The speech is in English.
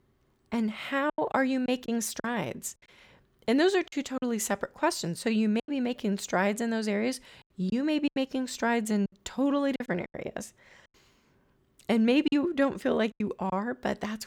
and how are you making strides and those are two totally separate questions so you may be making strides in those areas you may be making strides in totally different areas and maybe you don't feel like you are, but that's